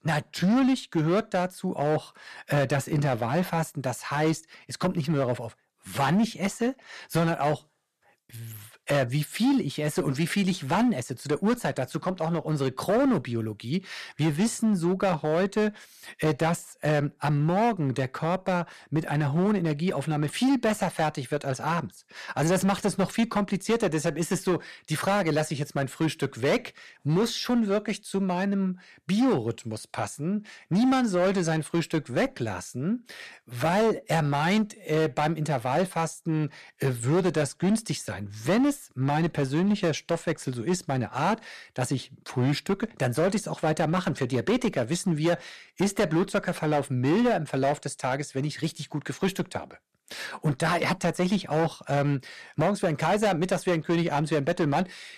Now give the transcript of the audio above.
natürlich gehört dazu auch äh, das Intervallfasten. Das heißt, es kommt nicht nur darauf auf, wann ich esse, sondern auch... Wie viel ich esse und wie viel ich wann esse zu der Uhrzeit dazu kommt auch noch unsere Chronobiologie wir wissen sogar heute dass am Morgen der Körper mit einer hohen Energieaufnahme viel besser fertig wird als abends also das macht es noch viel komplizierter deshalb ist es so die Frage lasse ich jetzt mein Frühstück weg muss schon wirklich zu meinem Biorhythmus passen niemand sollte sein Frühstück weglassen weil er meint beim Intervallfasten würde das günstig sein wenn es meine persönliche Stoffwechsel so ist, meine Art, dass ich frühstücke, dann sollte ich es auch weitermachen. Für Diabetiker wissen wir, ist der Blutzuckerverlauf milder im Verlauf des Tages, wenn ich richtig gut gefrühstückt habe. Und da er hat tatsächlich auch, ähm, morgens wie ein Kaiser, mittags wie ein König, abends wie ein Bettelmann,